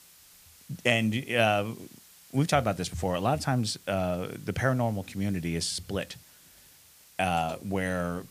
and uh, we've talked about this before a lot of times uh, the paranormal community is split uh, where